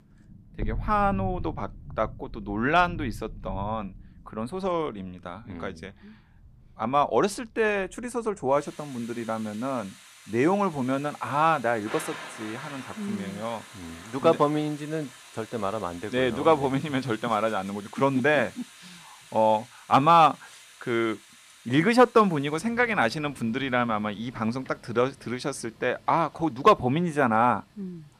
되게 환호도 받았고 또 논란도 있었던 그런 소설입니다 그러니까 음. 이제 아마 어렸을 때 추리소설 좋아하셨던 분들이라면은 내용을 보면은 아나 읽었었지 하는 작품이에요 음. 음. 누가 범인인지는 근데, 절대 말하면 안되고요네 누가 범인이면 절대 말하지 않는 거죠 그런데 어, 아마, 그, 읽으셨던 분이고 생각이 나시는 분들이라면 아마 이 방송 딱 들어, 들으셨을 때, 아, 그거 누가 범인이잖아. 음.